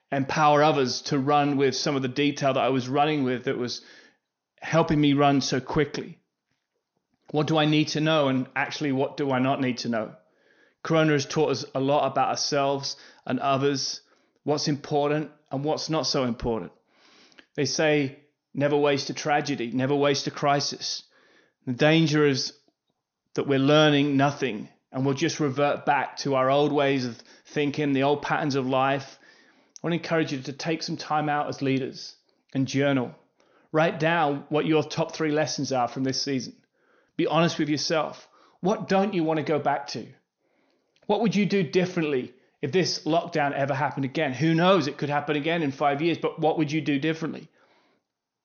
empower others to run with some of the detail that I was running with that was helping me run so quickly? What do I need to know? And actually, what do I not need to know? Corona has taught us a lot about ourselves and others, what's important and what's not so important. They say, never waste a tragedy, never waste a crisis. The danger is that we're learning nothing and we'll just revert back to our old ways of thinking, the old patterns of life. I want to encourage you to take some time out as leaders and journal. Write down what your top three lessons are from this season. Be honest with yourself. What don't you want to go back to? what would you do differently if this lockdown ever happened again who knows it could happen again in 5 years but what would you do differently